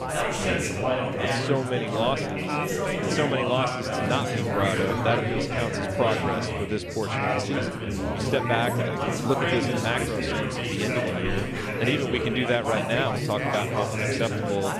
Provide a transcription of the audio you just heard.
you know with so many losses and so many losses to not be proud of that at least counts as progress for this portion of the season and when we step back and look at this in a macro sense at the end of the year and even we can do that right now and talk about how unacceptable